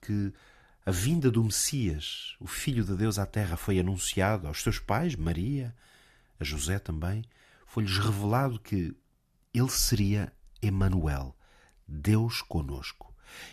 que a vinda do Messias, o Filho de Deus à terra, foi anunciado aos seus pais, Maria, a José também, foi-lhes revelado que ele seria Emmanuel. Deus conosco.